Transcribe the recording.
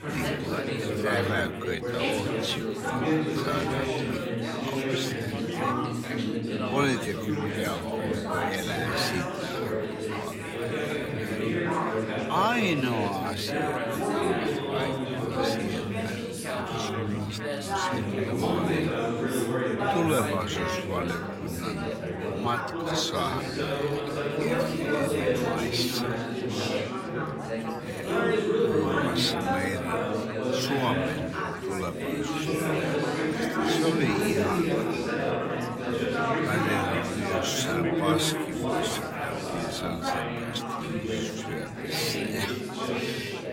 niin kuin räväköitä otsikoita, että saadaan klikkauksia. Poliitikokin alkoi niin kuin elää sitä aika paljon. ja näin Ainoa asia, jota mä kaipaan sieltä eduskunnasta on se, että mä olin tulevaisuusvaliokunnan matkasaarnaajana kiertin eri maissa puhumassa meidän Suomen tulevaisuustavoitteista. Se oli ihanaa. Välillä oli jossain Baskimaassa, käytiin San Sebastianissa syömässä ja,